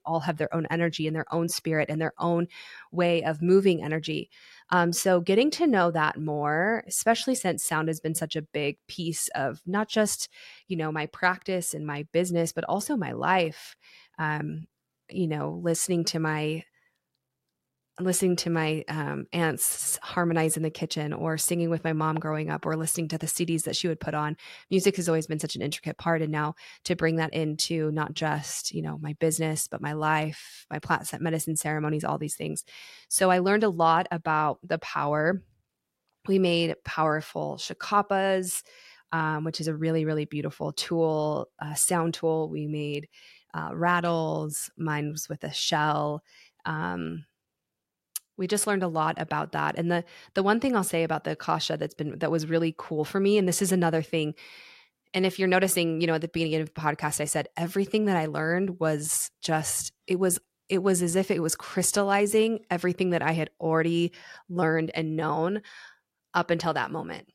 all have their own energy and their own spirit and their own way of moving energy. Um, so getting to know that more especially since sound has been such a big piece of not just you know my practice and my business but also my life um, you know listening to my listening to my um, aunts harmonize in the kitchen or singing with my mom growing up or listening to the cds that she would put on music has always been such an intricate part and now to bring that into not just you know my business but my life my plant set medicine ceremonies all these things so i learned a lot about the power we made powerful shakapas um, which is a really really beautiful tool a sound tool we made uh, rattles mine was with a shell um, we just learned a lot about that, and the the one thing I'll say about the kasha that's been that was really cool for me, and this is another thing. And if you're noticing, you know, at the beginning of the podcast, I said everything that I learned was just it was it was as if it was crystallizing everything that I had already learned and known up until that moment.